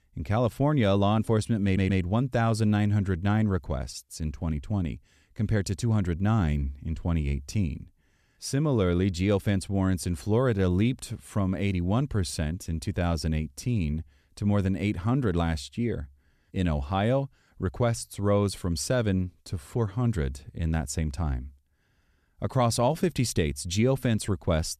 In California, law enforcement made 1909 requests in 2020 compared to 209 in 2018. Similarly, geofence warrants in Florida leaped from 81% in 2018 to more than 800 last year. In Ohio, requests rose from 7 to 400 in that same time. Across all 50 states, geofence